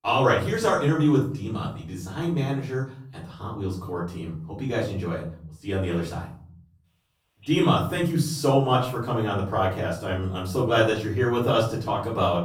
all right here's our interview with dima the design manager at the hot wheels core team hope you guys enjoy it we'll see you on the other side dima thank you so much for coming on the podcast I'm, I'm so glad that you're here with us to talk about